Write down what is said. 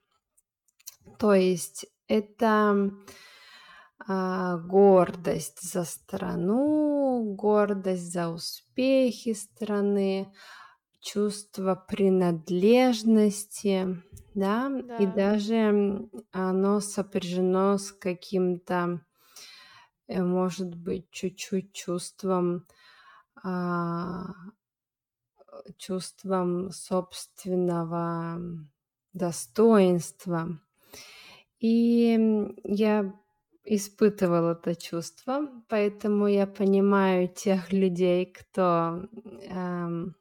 то есть это э, гордость за страну, гордость за успехи страны, чувство принадлежности, да? да, и даже оно сопряжено с каким-то, может быть, чуть-чуть чувством э, чувством собственного достоинства. И я испытывал это чувство поэтому я понимаю тех людей кто э,